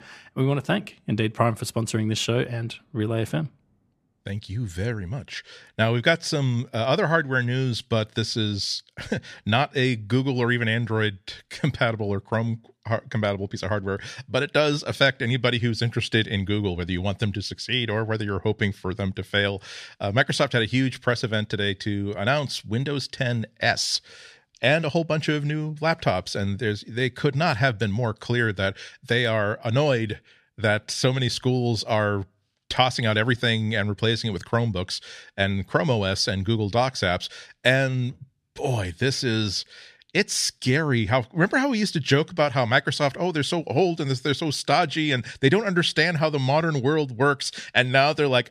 And we want to thank Indeed Prime for sponsoring this show and Relay FM. Thank you very much. Now, we've got some uh, other hardware news, but this is not a Google or even Android compatible or Chrome compatible piece of hardware. But it does affect anybody who's interested in Google, whether you want them to succeed or whether you're hoping for them to fail. Uh, Microsoft had a huge press event today to announce Windows 10 S and a whole bunch of new laptops. And there's, they could not have been more clear that they are annoyed that so many schools are tossing out everything and replacing it with Chromebooks and Chrome OS and Google Docs apps and boy this is it's scary how remember how we used to joke about how Microsoft oh they're so old and they're so stodgy and they don't understand how the modern world works and now they're like